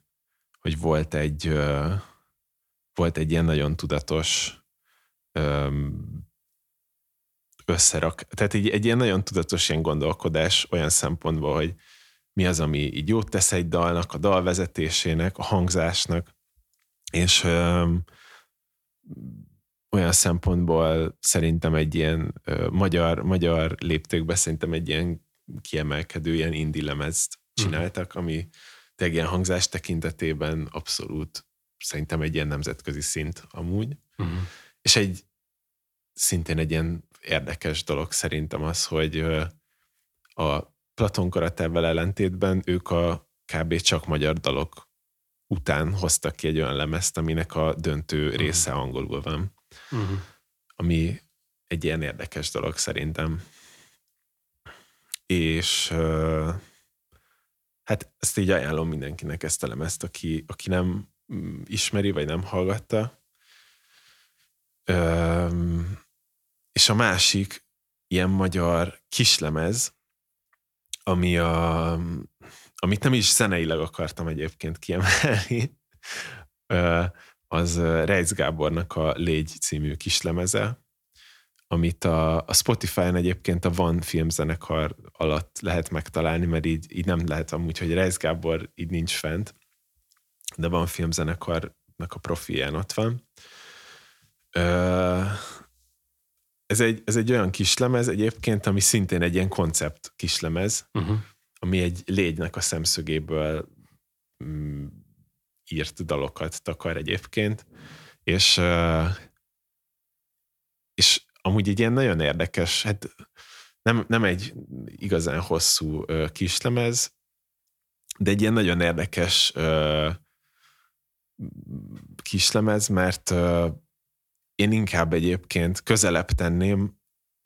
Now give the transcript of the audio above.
hogy volt egy ö, volt ilyen nagyon tudatos összerak. tehát egy ilyen nagyon tudatos, ö, összerak, tehát egy, egy ilyen nagyon tudatos ilyen gondolkodás olyan szempontból, hogy mi az, ami így jót tesz egy dalnak, a dalvezetésének, a hangzásnak, és... Ö, olyan szempontból szerintem egy ilyen ö, magyar, magyar léptékben szerintem egy ilyen kiemelkedő, ilyen indi csináltak, uh-huh. ami tényleg ilyen hangzás tekintetében abszolút szerintem egy ilyen nemzetközi szint. Amúgy. Uh-huh. És egy szintén egy ilyen érdekes dolog szerintem az, hogy a platon karate ellentétben ők a kb. csak magyar dalok után hoztak ki egy olyan lemezt, aminek a döntő része uh-huh. angolul van. Uh-huh. Ami egy ilyen érdekes dolog, szerintem. És uh, hát ezt így ajánlom mindenkinek, ezt a lemezt, aki, aki nem ismeri, vagy nem hallgatta. Uh, és a másik ilyen magyar kislemez. ami a amit nem is zeneileg akartam egyébként kiemelni, az Rejc Gábornak a Légy című kislemeze, amit a, spotify en egyébként a Van filmzenekar alatt lehet megtalálni, mert így, így nem lehet amúgy, hogy Reis Gábor így nincs fent, de Van filmzenekarnak a profilján ott van. ez, egy, ez egy olyan kislemez egyébként, ami szintén egy ilyen koncept kislemez, uh-huh ami egy légynek a szemszögéből írt dalokat takar egyébként, és, és amúgy egy ilyen nagyon érdekes, hát nem, nem egy igazán hosszú kislemez, de egy ilyen nagyon érdekes kislemez, mert én inkább egyébként közelebb tenném